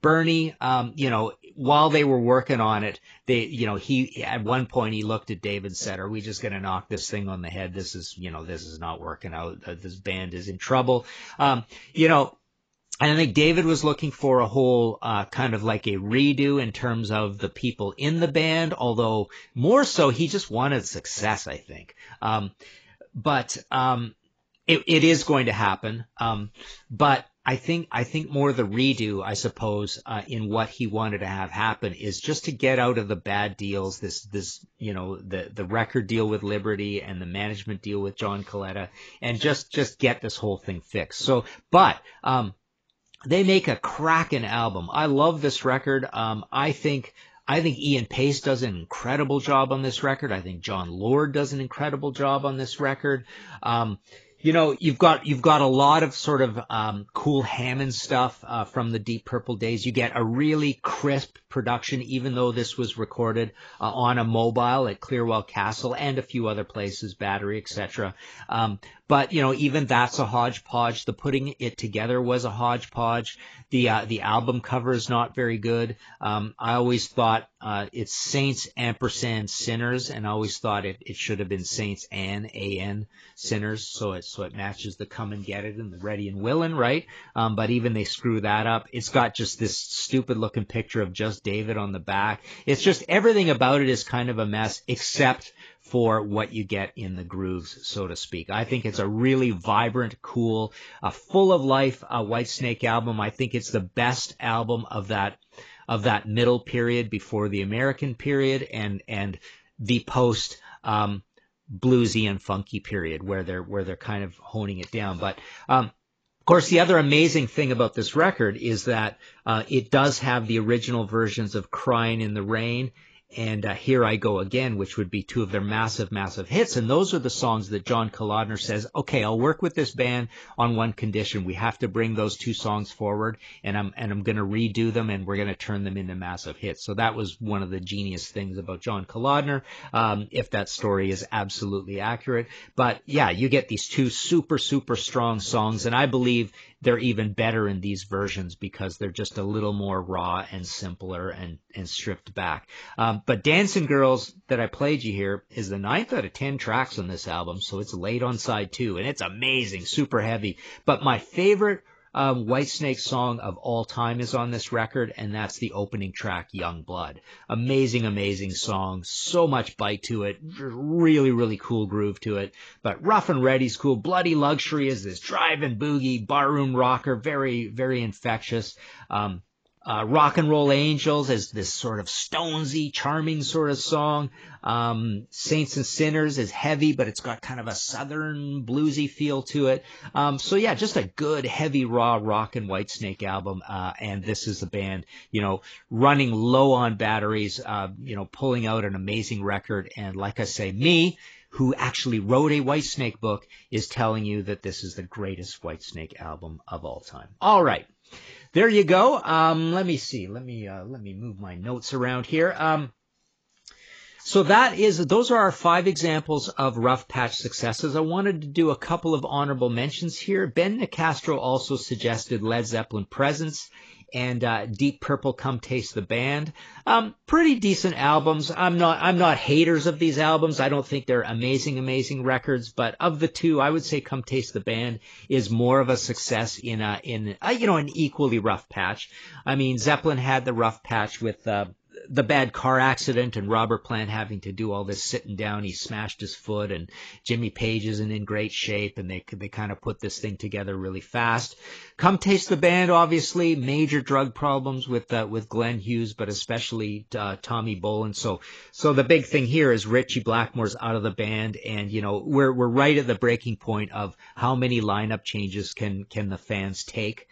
Bernie. Um, you know while they were working on it they you know he at one point he looked at david and said are we just gonna knock this thing on the head this is you know this is not working out this band is in trouble um you know and i think david was looking for a whole uh, kind of like a redo in terms of the people in the band although more so he just wanted success i think um but um it, it is going to happen um but I think I think more the redo I suppose uh, in what he wanted to have happen is just to get out of the bad deals this this you know the the record deal with Liberty and the management deal with John Coletta and just just get this whole thing fixed. So, but um, they make a cracking album. I love this record. Um, I think I think Ian Pace does an incredible job on this record. I think John Lord does an incredible job on this record. Um, you know, you've got you've got a lot of sort of um, cool Hammond stuff uh, from the Deep Purple days. You get a really crisp production, even though this was recorded uh, on a mobile at Clearwell Castle and a few other places, battery, etc. Um, but you know, even that's a hodgepodge. The putting it together was a hodgepodge. the uh, The album cover is not very good. Um, I always thought uh, it's Saints ampersand Sinners, and I always thought it it should have been Saints and a n Sinners, so it so it matches the come and get it and the ready and willing, right? Um, but even they screw that up. It's got just this stupid looking picture of just David on the back. It's just everything about it is kind of a mess, except for what you get in the grooves, so to speak. I think it's a really vibrant, cool, a uh, full of life, a uh, White Snake album. I think it's the best album of that of that middle period before the American period and and the post. um, bluesy and funky period where they're where they're kind of honing it down but um, of course the other amazing thing about this record is that uh, it does have the original versions of crying in the rain and uh, here I go again, which would be two of their massive, massive hits. And those are the songs that John Kalodner says, okay, I'll work with this band on one condition. We have to bring those two songs forward and I'm, and I'm going to redo them and we're going to turn them into massive hits. So that was one of the genius things about John Kalodner. Um, if that story is absolutely accurate, but yeah, you get these two super, super strong songs. And I believe they're even better in these versions because they're just a little more raw and simpler and, and stripped back. Um, but dancing girls that I played you here is the ninth out of ten tracks on this album, so it's late on side two, and it's amazing, super heavy. But my favorite um, White Snake song of all time is on this record, and that's the opening track, Young Blood. Amazing, amazing song, so much bite to it, really, really cool groove to it. But Rough and Ready's cool, Bloody Luxury is this driving boogie barroom rocker, very, very infectious. Um, uh, rock and roll angels is this sort of stonesy charming sort of song um, saints and sinners is heavy but it's got kind of a southern bluesy feel to it um, so yeah just a good heavy raw rock and white snake album uh, and this is a band you know running low on batteries uh, you know pulling out an amazing record and like i say me who actually wrote a white snake book is telling you that this is the greatest white snake album of all time all right there you go. Um, let me see. Let me uh, let me move my notes around here. Um, so that is. Those are our five examples of rough patch successes. I wanted to do a couple of honorable mentions here. Ben Nicastro also suggested Led Zeppelin presence. And uh Deep Purple, come taste the band. um Pretty decent albums. I'm not. I'm not haters of these albums. I don't think they're amazing, amazing records. But of the two, I would say come taste the band is more of a success. In a in a, you know an equally rough patch. I mean, Zeppelin had the rough patch with. Uh, the bad car accident and Robert Plant having to do all this sitting down, he smashed his foot, and Jimmy Page isn't in great shape, and they they kind of put this thing together really fast. Come taste the band, obviously major drug problems with uh, with Glenn Hughes, but especially uh, Tommy Bolin. So so the big thing here is Richie Blackmore's out of the band, and you know we're, we're right at the breaking point of how many lineup changes can can the fans take,